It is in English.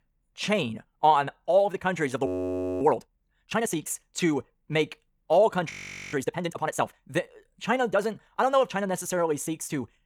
chain on all of the countries of the world China seeks to make all countries dependent upon itself the, China doesn't I don't know if China necessarily seeks to